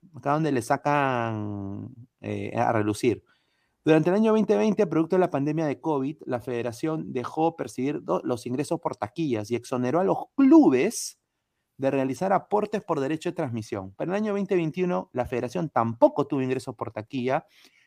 donde le sacan eh, a relucir, durante el año 2020, producto de la pandemia de COVID, la federación dejó percibir los ingresos por taquillas y exoneró a los clubes de realizar aportes por derecho de transmisión. Para el año 2021, la federación tampoco tuvo ingresos por taquilla.